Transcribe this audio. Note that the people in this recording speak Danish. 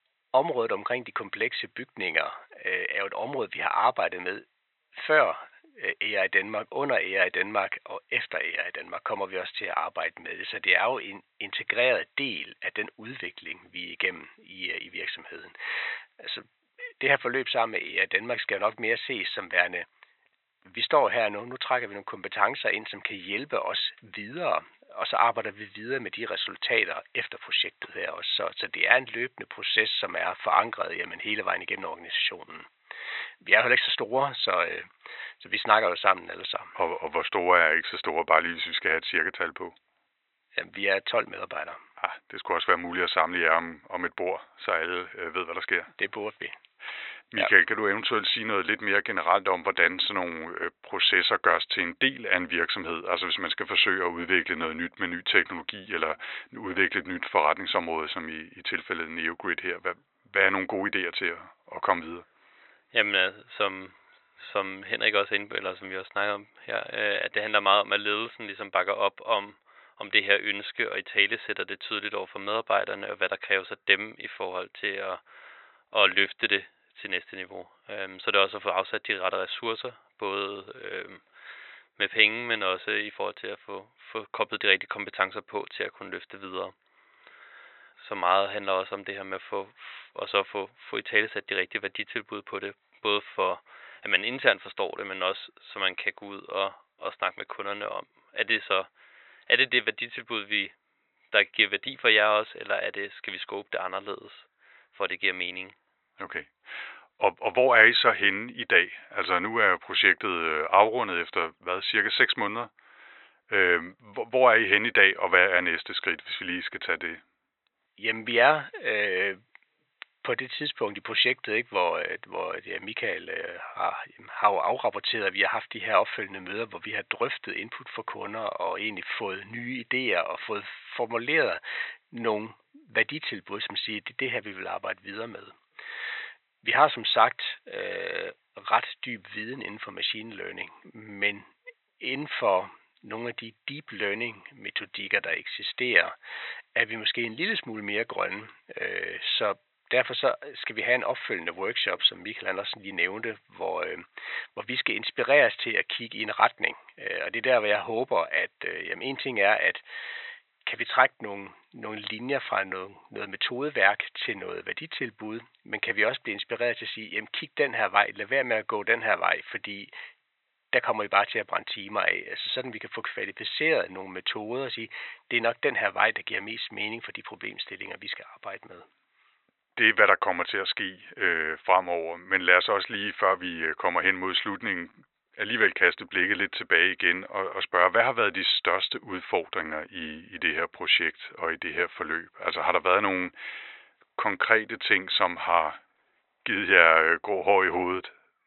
Området omkring de komplekse bygninger er jo et område, vi har arbejdet med før. AI i Danmark, under AI i Danmark og efter AI i Danmark kommer vi også til at arbejde med det. Så det er jo en integreret del af den udvikling, vi er igennem i, i virksomheden. Altså, det her forløb sammen med AI i Danmark skal jo nok mere ses som værende, vi står her nu, nu trækker vi nogle kompetencer ind, som kan hjælpe os videre, og så arbejder vi videre med de resultater efter projektet her også. Så, så det er en løbende proces, som er forankret jamen, hele vejen igennem organisationen. Vi er jo ikke så store, så, øh, så vi snakker jo sammen alle sammen. Og, og hvor store er jeg ikke så store, bare lige hvis vi skal have et tal på? Jamen, vi er 12 medarbejdere. Ah, det skulle også være muligt at samle jer om, om et bord, så alle øh, ved, hvad der sker. Det burde vi. Michael, ja. kan du eventuelt sige noget lidt mere generelt om, hvordan sådan nogle øh, processer gørs til en del af en virksomhed? Altså, hvis man skal forsøge at udvikle noget nyt med ny teknologi, eller udvikle et nyt forretningsområde, som i, i tilfældet NeoGrid her. Hvad, hvad er nogle gode idéer til at, at komme videre? Jamen, som, som Henrik også indbød, eller som vi også snakkede om her, øh, at det handler meget om, at ledelsen ligesom bakker op om, om det her ønske, og i tale sætter det tydeligt over for medarbejderne, og hvad der kræves af dem i forhold til at, at løfte det til næste niveau. Øh, så det er også at få afsat de rette ressourcer, både øh, med penge, men også i forhold til at få, få koblet de rigtige kompetencer på til at kunne løfte videre så meget handler også om det her med at få, f- og så få, få i tale sat de rigtige værditilbud på det, både for at man internt forstår det, men også så man kan gå ud og, og snakke med kunderne om, er det så er det, det værditilbud, vi, der giver værdi for jer også, eller er det, skal vi skåbe det anderledes, for at det giver mening? Okay. Og, og, hvor er I så henne i dag? Altså nu er projektet afrundet efter hvad, cirka 6 måneder. Øh, hvor, hvor er I henne i dag, og hvad er næste skridt, hvis vi lige skal tage det Jamen, vi er øh, på det tidspunkt i projektet, ikke, hvor, hvor ja, Michael øh, har, jamen, har jo afrapporteret, at vi har haft de her opfølgende møder, hvor vi har drøftet input fra kunder, og egentlig fået nye idéer og fået formuleret nogle værditilbud, som siger, at det er det her, vi vil arbejde videre med. Vi har som sagt øh, ret dyb viden inden for machine learning, men inden for nogle af de deep learning-metodikker, der eksisterer, er vi måske en lille smule mere grønne. Øh, så derfor så skal vi have en opfølgende workshop, som Michael Andersen lige nævnte, hvor, øh, hvor vi skal inspireres til at kigge i en retning. Øh, og det er der, hvor jeg håber, at øh, jamen, en ting er, at kan vi trække nogle, nogle linjer fra noget, noget metodeværk til noget værditilbud, men kan vi også blive inspireret til at sige, jamen, kig den her vej, lad være med at gå den her vej, fordi der kommer vi bare til at brænde timer af. Altså sådan at vi kan få kvalificeret nogle metoder og sige, at det er nok den her vej, der giver mest mening for de problemstillinger, vi skal arbejde med. Det er, hvad der kommer til at ske øh, fremover. Men lad os også lige, før vi kommer hen mod slutningen, alligevel kaste blikket lidt tilbage igen og, og spørge, hvad har været de største udfordringer i, i det her projekt og i det her forløb? Altså, har der været nogle konkrete ting, som har givet jer grå hår i hovedet?